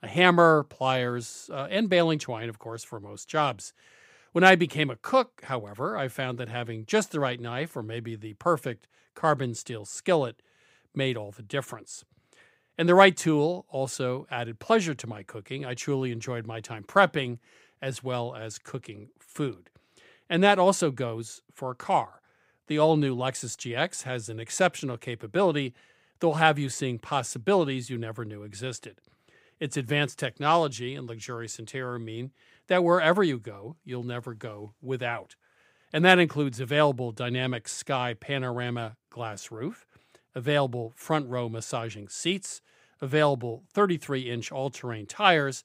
a hammer, pliers, uh, and baling twine, of course, for most jobs. When I became a cook, however, I found that having just the right knife or maybe the perfect carbon steel skillet made all the difference and the right tool also added pleasure to my cooking i truly enjoyed my time prepping as well as cooking food and that also goes for a car the all-new lexus gx has an exceptional capability that'll have you seeing possibilities you never knew existed it's advanced technology and luxurious interior mean that wherever you go you'll never go without and that includes available dynamic sky panorama glass roof available front row massaging seats, available 33-inch all-terrain tires